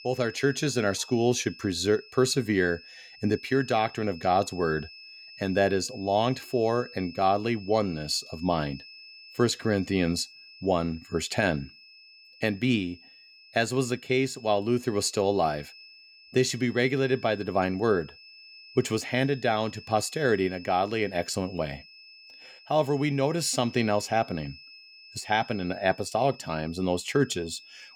both our churches and our schools should perse- persevere in the pure doctrine of God's word, and that is longed for and godly oneness of mind. 1 Corinthians 1, verse 10. And B, as was the case while Luther was still alive, they should be regulated by the divine word which was handed down to posterity in a godly and excellent way. However, we notice something else happening. This happened in the apostolic times in those churches,